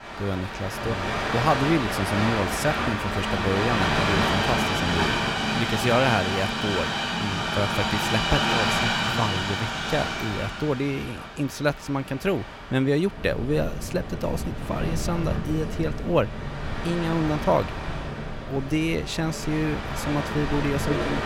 Du och Niklas, då, mm. då hade vi liksom som målsättning från första början att det vore fantastiskt om vi lyckas göra det här i ett år mm. För att faktiskt släppa ett avsnitt varje vecka i ett år Det är inte så lätt som man kan tro, men vi har gjort det och vi har släppt ett avsnitt varje söndag i ett helt år Inga undantag och det känns ju som att vi borde ge oss en liten,